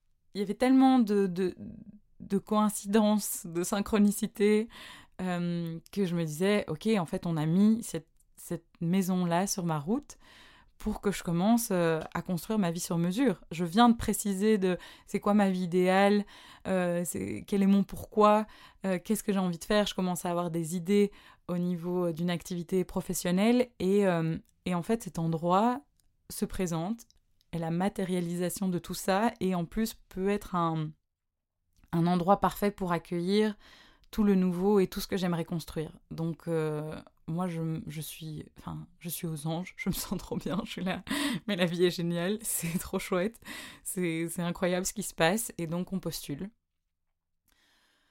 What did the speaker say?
Il y avait tellement de, de, de coïncidences de synchronicité, euh, que je me disais, ok, en fait, on a mis cette, cette maison-là sur ma route pour que je commence à construire ma vie sur mesure. Je viens de préciser de c'est quoi ma vie idéale, euh, c'est, quel est mon pourquoi, euh, qu'est-ce que j'ai envie de faire, je commence à avoir des idées au niveau d'une activité professionnelle, et, euh, et en fait, cet endroit se présente, la matérialisation de tout ça, et en plus, peut être un, un endroit parfait pour accueillir tout le nouveau et tout ce que j'aimerais construire. Donc, euh, moi, je, je, suis, enfin, je suis aux anges, je me sens trop bien, je suis là, mais la vie est géniale, c'est trop chouette, c'est, c'est incroyable ce qui se passe, et donc, on postule.